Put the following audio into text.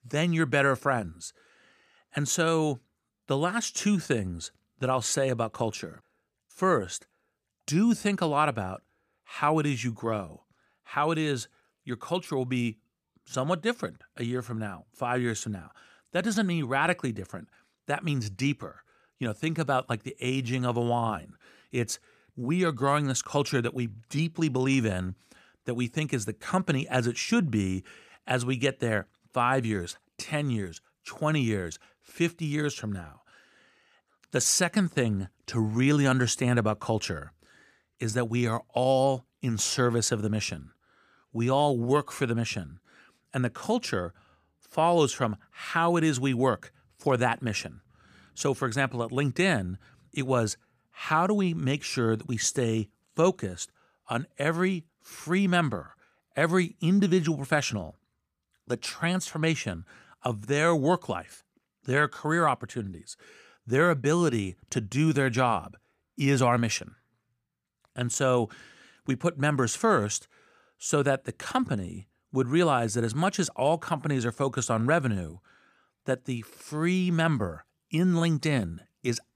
then you're better friends. And so the last two things that I'll say about culture first, do think a lot about how it is you grow, how it is your culture will be somewhat different a year from now, five years from now. That doesn't mean radically different that means deeper. You know, think about like the aging of a wine. It's we are growing this culture that we deeply believe in that we think is the company as it should be as we get there 5 years, 10 years, 20 years, 50 years from now. The second thing to really understand about culture is that we are all in service of the mission. We all work for the mission and the culture follows from how it is we work. For that mission. So, for example, at LinkedIn, it was how do we make sure that we stay focused on every free member, every individual professional, the transformation of their work life, their career opportunities, their ability to do their job is our mission. And so we put members first so that the company would realize that as much as all companies are focused on revenue, that the free member in LinkedIn is